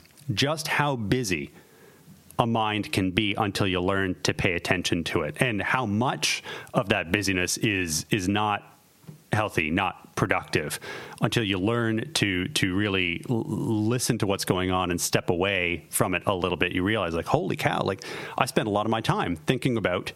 just how busy a mind can be until you learn to pay attention to it and how much of that busyness is, is not healthy, not productive. Until you learn to, to really l- listen to what's going on and step away from it a little bit, you realize, like, holy cow, like, I spend a lot of my time thinking about